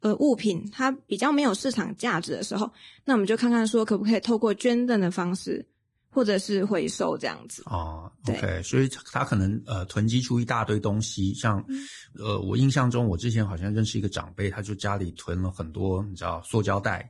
呃物品它比较没有市场价值的时候，那我们就看看说可不可以透过捐赠的方式。或者是回收这样子哦。o、oh, k、okay, 所以他可能呃囤积出一大堆东西，像呃我印象中，我之前好像认识一个长辈，他就家里囤了很多，你知道，塑胶袋